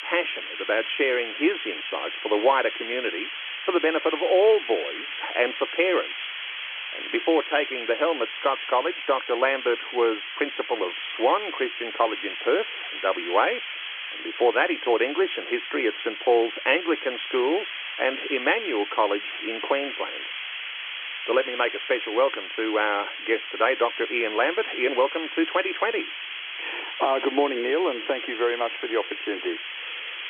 passionate about sharing his insights for the wider community, for the benefit of all boys and for parents. And before taking the helm at Scotts College, Dr. Lambert was principal of Swan Christian College in Perth in WA. And before that, he taught English and history at St. Paul's Anglican School and Emmanuel College in Queensland. So let me make a special welcome to our guest today, Dr. Ian Lambert. Ian, welcome to 2020. Uh, good morning, Neil, and thank you very much for the opportunity.